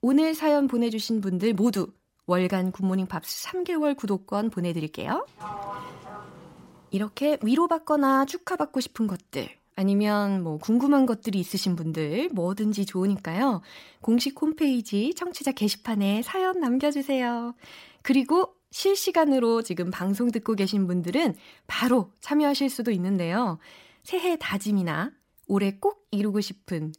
오늘 사연 보내주신 분들 모두 월간 굿모닝 팝스 3개월 구독권 보내드릴게요. 이렇게 위로받거나 축하받고 싶은 것들 아니면 뭐 궁금한 것들이 있으신 분들 뭐든지 좋으니까요. 공식 홈페이지 청취자 게시판에 사연 남겨주세요. 그리고 실시간으로 지금 방송 듣고 계신 분들은 바로 참여하실 수도 있는데요. 새해 다짐이나 올해 꼭 이루고 싶은